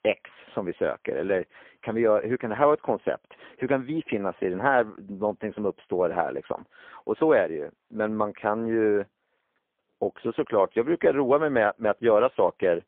ex som vi söker? Eller kan vi göra, hur kan det här vara ett koncept? Hur kan vi finnas i den här, någonting som uppstår här liksom? Och så är det ju, men man kan ju också såklart, jag brukar roa mig med, med att göra saker